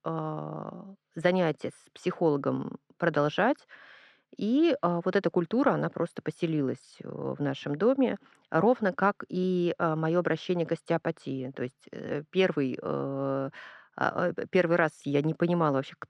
занятия с психологом продолжать. И вот эта культура, она просто поселилась в нашем доме, ровно как и мое обращение к остеопатии. То есть первый, первый, раз я не понимала вообще,